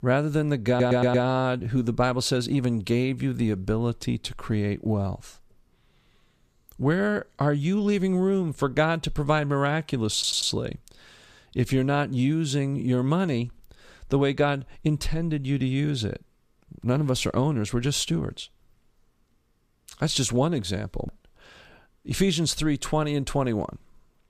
rather than the god who the bible says even gave you the ability to create wealth where are you leaving room for god to provide miraculously if you're not using your money the way God intended you to use it. None of us are owners, we're just stewards. That's just one example. Ephesians 3:20 20 and 21.